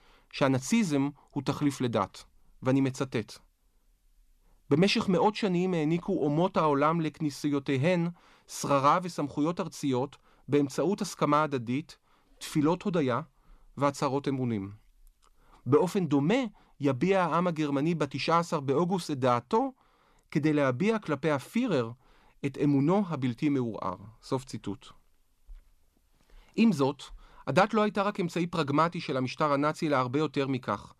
שהנאציזם הוא תחליף לדת. ואני מצטט: במשך מאות שנים העניקו אומות העולם לכנסיותיהן, שררה וסמכויות ארציות באמצעות הסכמה הדדית, תפילות הודיה והצהרות אמונים. באופן דומה יביע העם הגרמני ב 19 באוגוסט את דעתו כדי להביע כלפי הפירר את אמונו הבלתי מעורער. סוף ציטוט. עם זאת, הדת לא הייתה רק אמצעי פרגמטי של המשטר הנאצי, אלא הרבה יותר מכך,